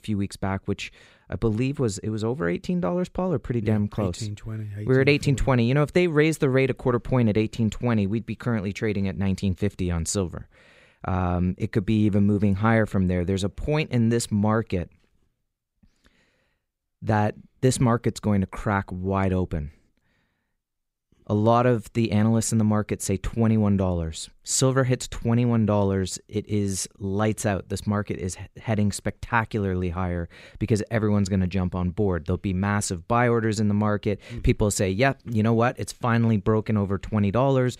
few weeks back, which I believe was it was over eighteen dollars, Paul, or pretty yeah, damn close 18, twenty. 18, We're at $18.20 20. You know, if they raised the rate a quarter point at $18.20 twenty, we'd be currently trading at nineteen fifty on silver. Um, it could be even moving higher from there. There's a point in this market that this market's going to crack wide open. A lot of the analysts in the market say $21. Silver hits $21. It is lights out. This market is he- heading spectacularly higher because everyone's going to jump on board. There'll be massive buy orders in the market. Mm-hmm. People say, yep, yeah, you know what? It's finally broken over